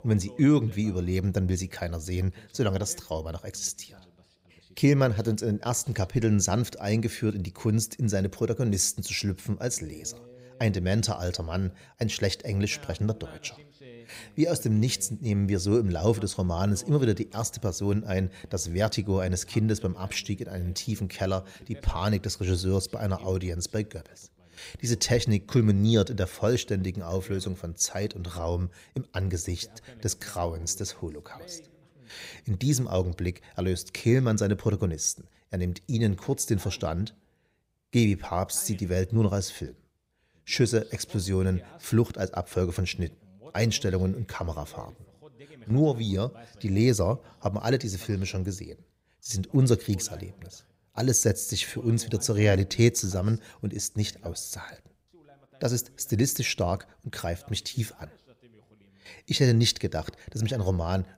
Und wenn sie irgendwie überleben, dann will sie keiner sehen, solange das Trauma noch existiert. Killmann hat uns in den ersten Kapiteln sanft eingeführt in die Kunst, in seine Protagonisten zu schlüpfen als Leser. Ein dementer alter Mann, ein schlecht englisch sprechender Deutscher. Wie aus dem Nichts nehmen wir so im Laufe des Romanes immer wieder die erste Person ein, das Vertigo eines Kindes beim Abstieg in einen tiefen Keller, die Panik des Regisseurs bei einer Audienz bei Goebbels. Diese Technik kulminiert in der vollständigen Auflösung von Zeit und Raum im Angesicht des Grauens des Holocaust. In diesem Augenblick erlöst Kehlmann seine Protagonisten. Er nimmt ihnen kurz den Verstand: Gaby Papst sieht die Welt nur noch als Film. Schüsse, Explosionen, Flucht als Abfolge von Schnitten, Einstellungen und Kamerafahrten. Nur wir, die Leser, haben alle diese Filme schon gesehen. Sie sind unser Kriegserlebnis. Alles setzt sich für uns wieder zur Realität zusammen und ist nicht auszuhalten. Das ist stilistisch stark und greift mich tief an. Ich hätte nicht gedacht, dass mich ein Roman